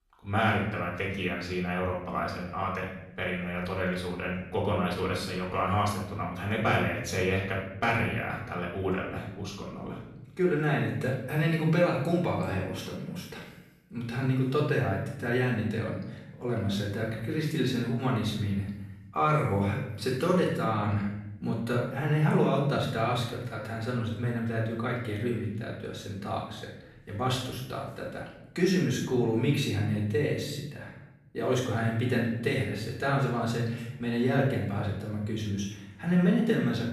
määrittävän tekijän siinä eurooppalaisen aateperinnön ja todellisuuden kokonaisuudessa, joka on haastettuna, mutta hän epäilee, että se ei ehkä Pärjää tälle uudelle uskonnolle. Kyllä, näin, että hän ei niin pelaa kumpaakaan hevosta minusta, mutta hän niin toteaa, että tämä jännite on olemassa ja tämä kristillisen humanismin arvo, se todetaan, mutta hän ei halua ottaa sitä askelta, että hän sanoisi, että meidän täytyy kaikkien ryhmittäytyä sen taakse ja vastustaa tätä. Kysymys kuuluu, miksi hän ei tee sitä. Ja olisiko hänen pitänyt tehdä se? Tämä on se vaan se meidän jälkeenpääsetämä kysymys. Hänen menetelmänsä